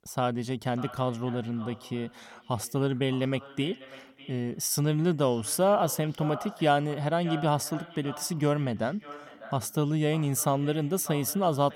sadece kendi kadrolarındaki hastaları belirlemek değil e, sınırlı da olsa asemptomatik yani herhangi bir hastalık belirtisi görmeden hastalığı yayın insanların da sayısını